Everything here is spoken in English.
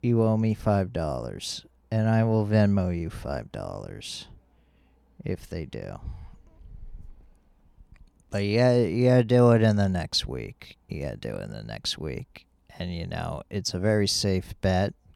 you owe me $5. And I will Venmo you $5. If they do. But yeah, you, you gotta do it in the next week. You gotta do it in the next week. And you know, it's a very safe bet,